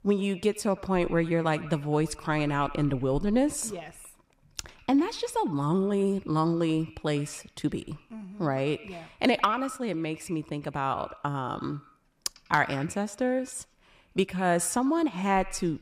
when you get to a point where you're like the voice crying out in the wilderness, yes, and that's just a lonely, lonely place to be, mm-hmm. right? Yeah. And it honestly it makes me think about um, our ancestors, because someone had to